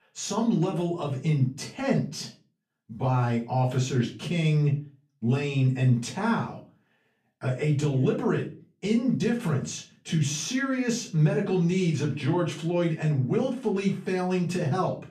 some level of intent by officers King, Lane, and Tao, a, a deliberate. Indifference to serious medical needs of George Floyd and willfully failing to help.